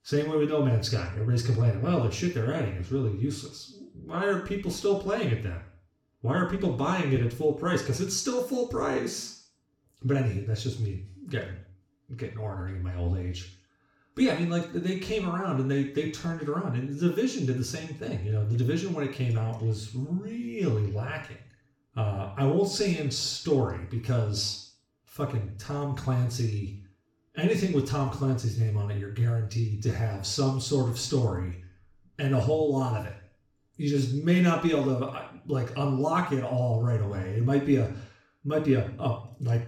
Same way with No Man's Sky. Everybody's complaining, "Well, the shit they're adding is really useless." Why are people still playing it then? Why are people buying it at full price? Because it's still full price. But anywho, that's just me getting getting ornery in my old age. But yeah i mean like they came around and they they turned it around and the division did the same thing you know the division when it came out was really lacking uh i won't say in story because fucking tom clancy anything with tom clancy's name on it you're guaranteed to have some sort of story and a whole lot of it you just may not be able to uh, like unlock it all right away it might be a might be a, a like